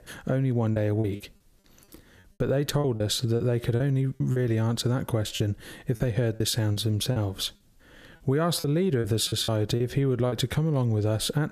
only one day a week. But they told us that they could only really answer that question if they heard the sounds themselves. We asked the leader of the society if he would like to come along with us at